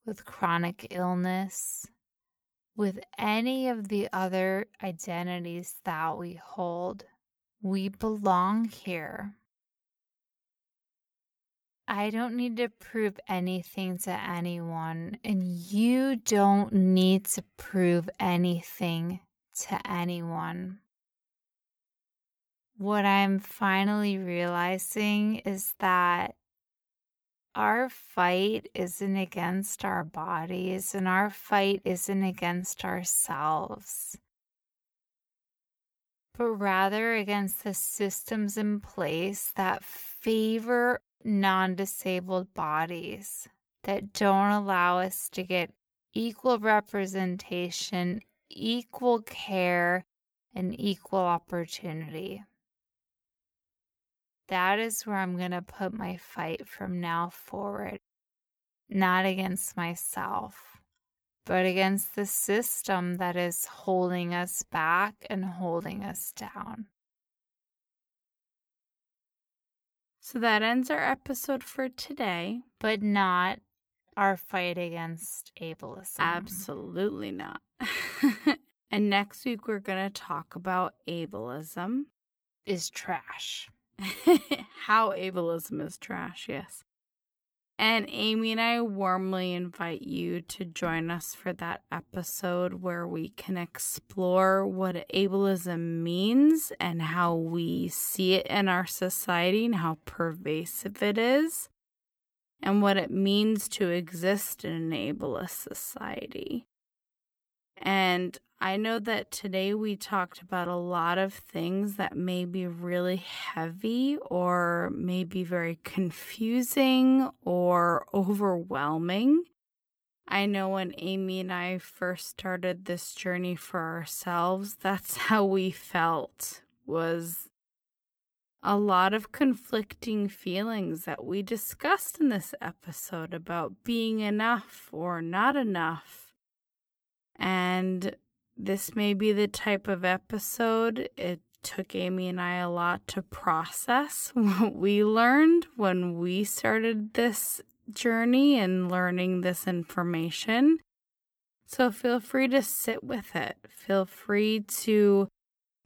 with chronic illness, with any of the other identities that we hold. We belong here. I don't need to prove anything to anyone, and you don't need to prove anything to anyone. What I'm finally realizing is that our fight isn't against our bodies and our fight isn't against ourselves, but rather against the systems in place that favor non disabled bodies, that don't allow us to get equal representation, equal care, and equal opportunity. That is where I'm going to put my fight from now forward, not against myself, but against the system that is holding us back and holding us down. So that ends our episode for today. But not our fight against ableism. Absolutely not. and next week, we're going to talk about ableism is trash. how ableism is trash, yes. And Amy and I warmly invite you to join us for that episode where we can explore what ableism means and how we see it in our society and how pervasive it is and what it means to exist in an ableist society and i know that today we talked about a lot of things that may be really heavy or may be very confusing or overwhelming i know when amy and i first started this journey for ourselves that's how we felt was a lot of conflicting feelings that we discussed in this episode about being enough or not enough and this may be the type of episode it took amy and i a lot to process what we learned when we started this journey and learning this information so, feel free to sit with it. Feel free to